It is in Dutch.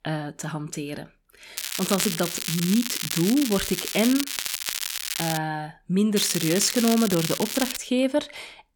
uh, te hanteren. Want als ik dat niet doe, word ik en uh, minder serieus genomen door de opdrachtgever,